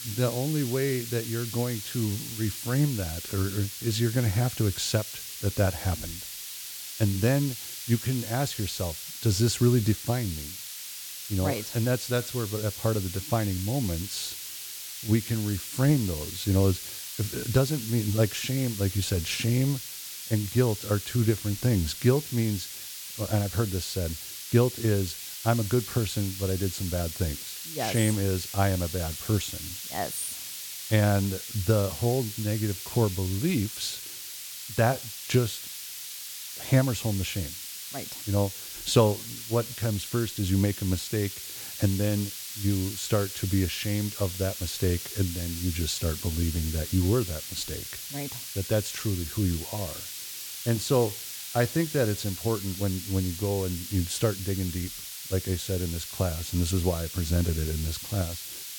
the only way that you're going to reframe that or is you're going to have to accept that that happened and then you can ask yourself does this really define me you know right. and that's that's where a part of the defining moments we can reframe those you know if it doesn't mean like shame like you said shame and guilt are two different things guilt means and i've heard this said guilt is i'm a good person but i did some bad things yes. shame is i am a bad person yes and the whole negative core beliefs that just hammers home the shame. Right. You know, so what comes first is you make a mistake and then you start to be ashamed of that mistake and then you just start believing that you were that mistake. Right. That that's truly who you are. And so I think that it's important when when you go and you start digging deep like I said in this class and this is why I presented it in this class